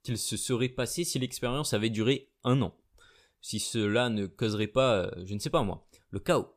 se serait passé si l'expérience avait duré un an, si cela ne causerait pas, je ne sais pas moi, le chaos.